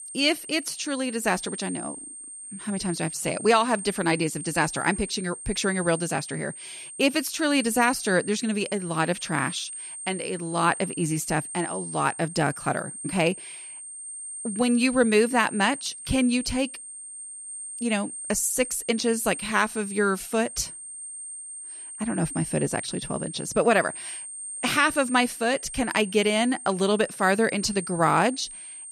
if it's truly a disaster which i know how many times do i have to say it we all have different ideas of disaster i'm picturing, picturing a real disaster here if it's truly a disaster there's going to be a lot of trash and a lot of easy stuff and a lot of duh, clutter okay when you remove that much can you take you know a six inches like half of your foot i don't know if my foot is actually 12 inches but whatever half of my foot can i get in a little bit farther into the garage